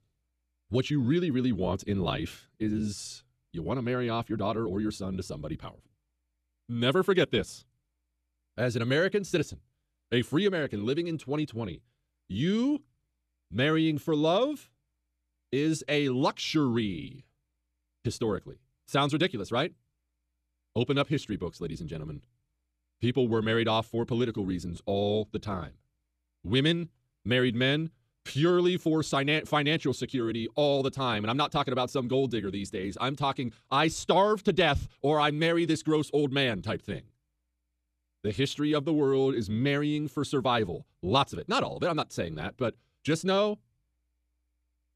what you really, really want in life is you want to marry off your daughter or your son to somebody powerful. Never forget this. As an American citizen, a free American living in 2020, you. Marrying for love is a luxury historically. Sounds ridiculous, right? Open up history books, ladies and gentlemen. People were married off for political reasons all the time. Women married men. Purely for sina- financial security, all the time. And I'm not talking about some gold digger these days. I'm talking, I starve to death or I marry this gross old man type thing. The history of the world is marrying for survival. Lots of it. Not all of it. I'm not saying that. But just know